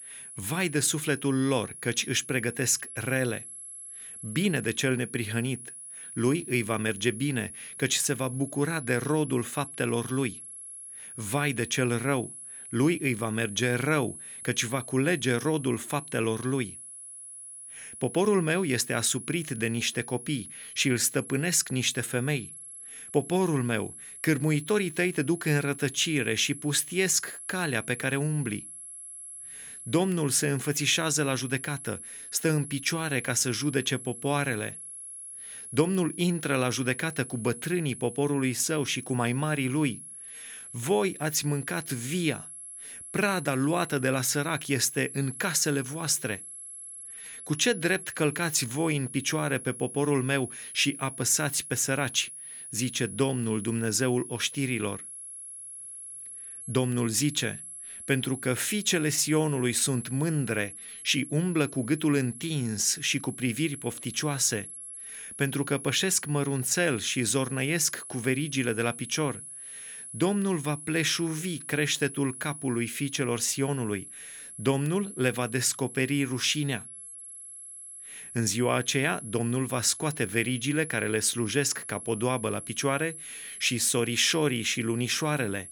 Vai de sufletul lor, căci își pregătesc rele. Bine de cel neprihănit, lui îi va merge bine, căci se va bucura de rodul faptelor lui. Vai de cel rău, lui îi va merge rău, căci va culege rodul faptelor lui. Poporul meu este asuprit de niște copii și îl stăpânesc niște femei. Poporul meu, cârmuitorii tăi te duc în rătăcire și pustiesc calea pe care umbli. Domnul se înfățișează la judecată, stă în picioare ca să judece popoarele. Domnul intră la judecată cu bătrânii poporului său și cu mai marii lui. Voi ați mâncat via. Prada luată de la sărac este în casele voastre. Cu ce drept călcați voi în picioare pe poporul meu și apăsați pe săraci, zice Domnul Dumnezeul oștirilor. Domnul zice, pentru că fiicele Sionului sunt mândre și umblă cu gâtul întins și cu priviri pofticioase, pentru că pășesc mărunțel și zornăiesc cu verigile de la picior, Domnul va pleșuvi creștetul capului fiicelor Sionului, Domnul le va descoperi rușinea. În ziua aceea, Domnul va scoate verigile care le slujesc ca podoabă la picioare și sorișorii și lunișoarele,